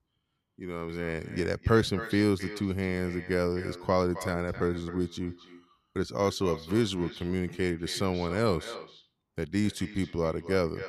you know what I'm saying? Yeah, that person feels the two hands together. It's quality time that person's with you. But it's also a visual communicated to someone else that these two people are together.